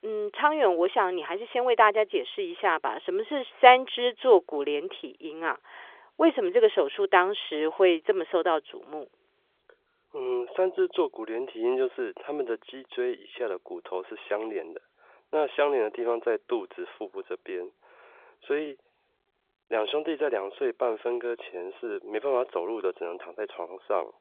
嗯，昌远，我想你还是先为大家解释一下吧，什么是三只坐骨连体婴啊？为什么这个手术当时会这么受到瞩目？嗯，三只坐骨连体婴就是他们的脊椎以下的骨头是相连的，那相连的地方在肚子腹部这边，所以两兄弟在两岁半分割前是没办法走路的，只能躺在床上